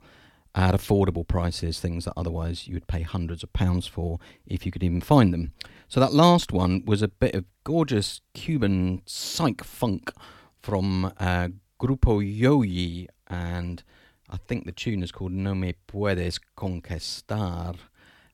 at affordable prices, things that otherwise you'd pay hundreds of pounds for, if you could even find them. So that last one was a bit of gorgeous Cuban psych funk from uh, Grupo Yoyi, and I think the tune is called No Me Puedes Conquestar,